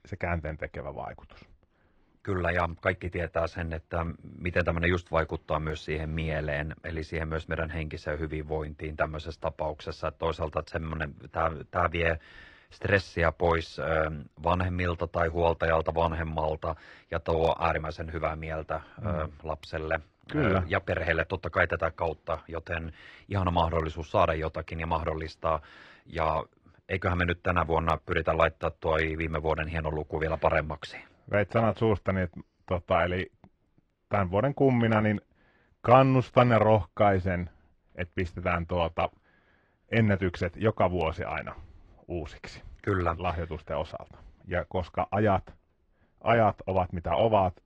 se käänteen tekevä vaikutus. Kyllä ja kaikki tietää sen, että miten tämmöinen just vaikuttaa myös siihen mieleen, eli siihen myös meidän henkiseen hyvinvointiin tämmöisessä tapauksessa. Että toisaalta, että tämä, tämä vie stressiä pois vanhemmilta tai huoltajalta vanhemmalta ja tuo äärimmäisen hyvää mieltä mm. lapselle. Kyllä. ja perheelle totta kai tätä kautta, joten ihana mahdollisuus saada jotakin ja mahdollistaa. Ja eiköhän me nyt tänä vuonna pyritä laittaa tuo viime vuoden hieno luku vielä paremmaksi. Veit sanat suusta, että, tota, eli tämän vuoden kummina niin kannustan ja rohkaisen, että pistetään tuota ennätykset joka vuosi aina uusiksi Kyllä. lahjoitusten osalta. Ja koska ajat, ajat ovat mitä ovat